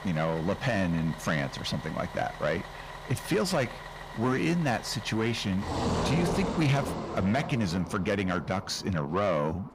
you know, Le Pen in France or something like that, right? It feels like we're in that situation. Do you think we have a mechanism for getting our ducks in a row